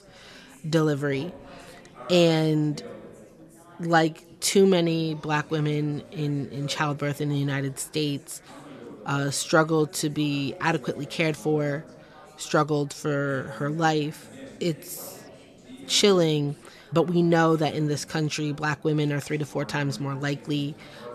delivery. And like too many black women in, in childbirth in the United States uh, struggled to be adequately cared for struggled for her life. It's chilling, but we know that in this country, black women are 3 to 4 times more likely